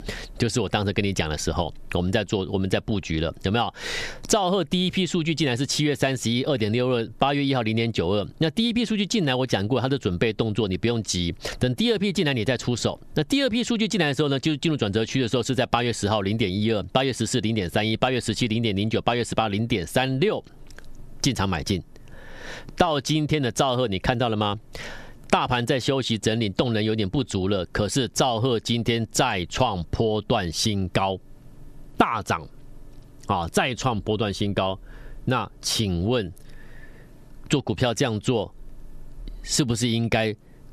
？就是我当时跟你讲的时候，我们在做我们在布局了，有没有？赵赫第一批数据进来是七月三十一二点六二，八月一号零点九二。那第一批数据进来，我讲过他的准备动作，你不用急，等第二批进来你再出手。那第二批数据进来的时候呢，就是进入转折区的时候，是在八月十号零点一二，八月十四零点三一，八月十七零点零九，八月十八零点三六进场买进。到今天的赵赫，你看到了吗？大盘在休息整理，动能有点不足了。可是赵赫今天再创波段新高，大涨。啊、哦，再创波段新高。那请问，做股票这样做是不是应该